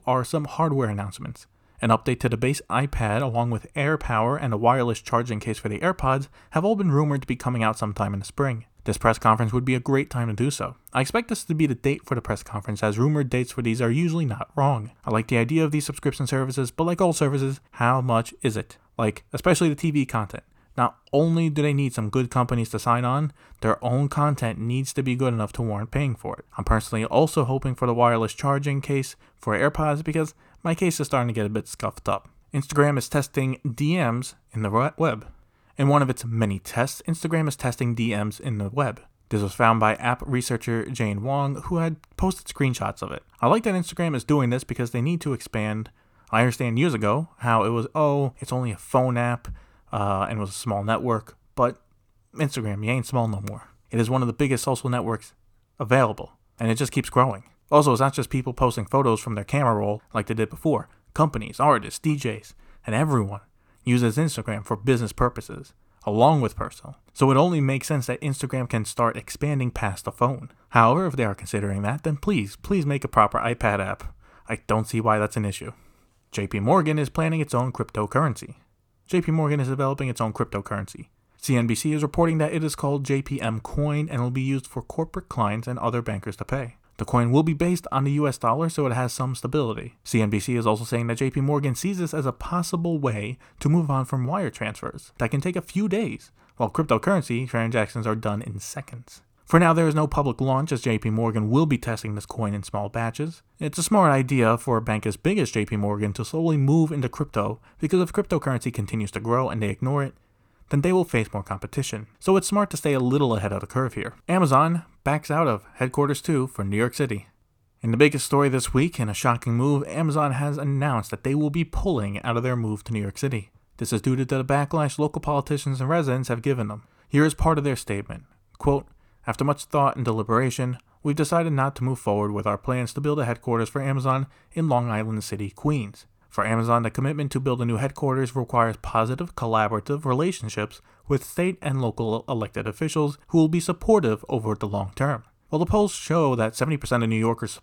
are some hardware announcements. An update to the base iPad, along with air power and a wireless charging case for the AirPods, have all been rumored to be coming out sometime in the spring. This press conference would be a great time to do so. I expect this to be the date for the press conference as rumored dates for these are usually not wrong. I like the idea of these subscription services, but like all services, how much is it? Like, especially the TV content. Not only do they need some good companies to sign on, their own content needs to be good enough to warrant paying for it. I'm personally also hoping for the wireless charging case for AirPods because my case is starting to get a bit scuffed up. Instagram is testing DMs in the web. In one of its many tests, Instagram is testing DMs in the web. This was found by app researcher Jane Wong, who had posted screenshots of it. I like that Instagram is doing this because they need to expand. I understand years ago how it was, oh, it's only a phone app uh, and was a small network, but Instagram, you ain't small no more. It is one of the biggest social networks available, and it just keeps growing. Also, it's not just people posting photos from their camera roll like they did before. Companies, artists, DJs, and everyone uses Instagram for business purposes, along with personal. So it only makes sense that Instagram can start expanding past the phone. However, if they are considering that, then please, please make a proper iPad app. I don't see why that's an issue. JP Morgan is planning its own cryptocurrency. JP Morgan is developing its own cryptocurrency. CNBC is reporting that it is called JPM Coin and will be used for corporate clients and other bankers to pay. The coin will be based on the US dollar so it has some stability. CNBC is also saying that JP Morgan sees this as a possible way to move on from wire transfers that can take a few days, while cryptocurrency transactions are done in seconds. For now, there is no public launch as JP Morgan will be testing this coin in small batches. It's a smart idea for a bank as big as JP Morgan to slowly move into crypto because if cryptocurrency continues to grow and they ignore it, then they will face more competition. So it's smart to stay a little ahead of the curve here. Amazon backs out of headquarters 2 for New York City. In the biggest story this week, in a shocking move, Amazon has announced that they will be pulling out of their move to New York City. This is due to the backlash local politicians and residents have given them. Here is part of their statement: quote: After much thought and deliberation, we've decided not to move forward with our plans to build a headquarters for Amazon in Long Island City, Queens. For Amazon, the commitment to build a new headquarters requires positive, collaborative relationships with state and local elected officials who will be supportive over the long term. While the polls show that 70% of New Yorkers